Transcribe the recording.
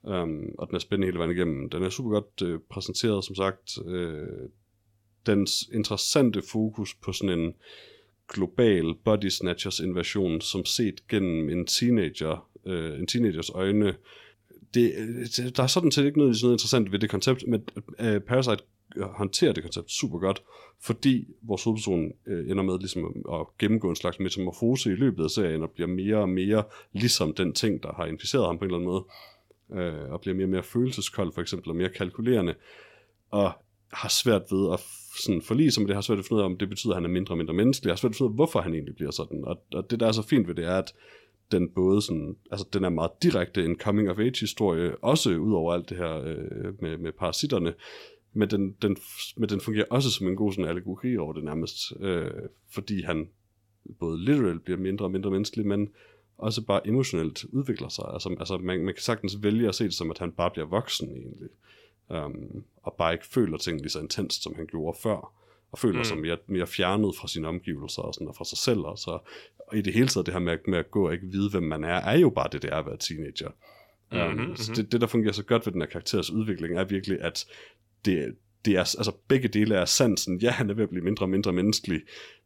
og den er spændende hele vejen igennem. Den er super godt øh, præsenteret, som sagt. Øh, dens interessante fokus på sådan en global body snatchers invasion, som set gennem en teenager, øh, en teenagers øjne. Det, det, der er sådan set ikke noget, noget interessant ved det koncept, men øh, Parasite håndterer det koncept super godt, fordi vores hovedperson ender med ligesom, at gennemgå en slags metamorfose i løbet af serien, og bliver mere og mere ligesom den ting, der har inficeret ham på en eller anden måde, og bliver mere og mere følelseskold, for eksempel, og mere kalkulerende, og har svært ved at forlige sig med det, har svært ved at finde ud af, om det betyder, at han er mindre og mindre menneskelig, Jeg har svært ved at finde ud af, hvorfor han egentlig bliver sådan, og det, der er så fint ved det, er, at den både sådan, altså, den er meget direkte en coming-of-age-historie, også ud over alt det her med parasitterne, men den, den, men den fungerer også som en god allegori over det nærmest, øh, fordi han både literal bliver mindre og mindre menneskelig, men også bare emotionelt udvikler sig. Altså, altså man, man kan sagtens vælge at se det som, at han bare bliver voksen egentlig, øhm, og bare ikke føler ting lige så intenst, som han gjorde før, og føler mm. sig mere, mere fjernet fra sine omgivelser og, sådan, og fra sig selv. Og, så, og i det hele taget det her med at, med at gå og ikke vide, hvem man er, er jo bare det, det er at være teenager. Mm. Mm-hmm. Så det, det, der fungerer så godt ved den her karakteres udvikling, er virkelig, at det, det er, altså begge dele er sandt ja han er ved at blive mindre og mindre menneskelig